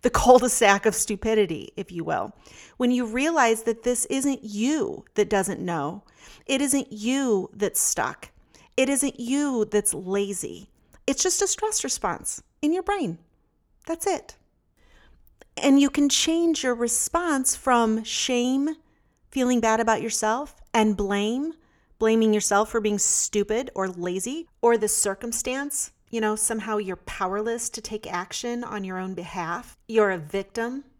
the cul de sac of stupidity, if you will. When you realize that this isn't you that doesn't know, it isn't you that's stuck, it isn't you that's lazy. It's just a stress response in your brain. That's it. And you can change your response from shame, feeling bad about yourself, and blame, blaming yourself for being stupid or lazy, or the circumstance. You know, somehow you're powerless to take action on your own behalf, you're a victim.